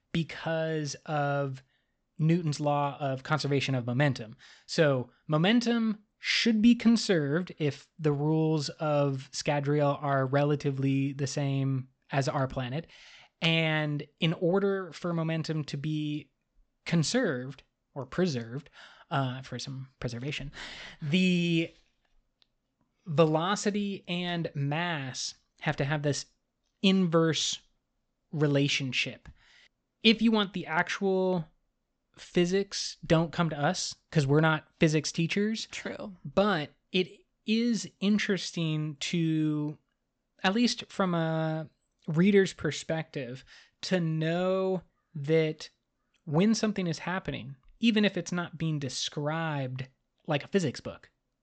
because of Newton's law of conservation of momentum. So, momentum. Should be conserved if the rules of Scadriel are relatively the same as our planet. And in order for momentum to be conserved or preserved uh, for some preservation, the velocity and mass have to have this inverse relationship. If you want the actual Physics don't come to us because we're not physics teachers. True. But it is interesting to, at least from a reader's perspective, to know that when something is happening, even if it's not being described like a physics book